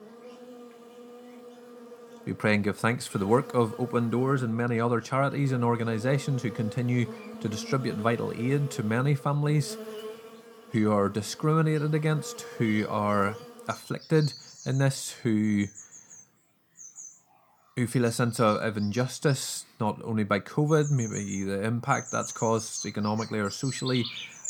We pray and give thanks for the work of Open Doors and many other charities and organisations who continue to distribute vital aid to many families who are discriminated against, who are afflicted in this, who Who feel a sense of injustice, not only by COVID, maybe the impact that's caused economically or socially,